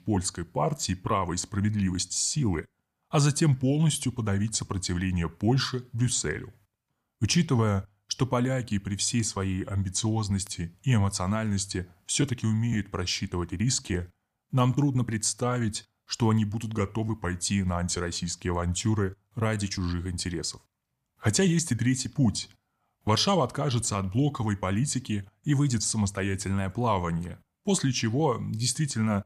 польской партии право и справедливость силы, а затем полностью подавить сопротивление Польши Брюсселю. Учитывая, что поляки при всей своей амбициозности и эмоциональности все-таки умеют просчитывать риски, нам трудно представить, что они будут готовы пойти на антироссийские авантюры ради чужих интересов. Хотя есть и третий путь. Варшава откажется от блоковой политики и выйдет в самостоятельное плавание, после чего действительно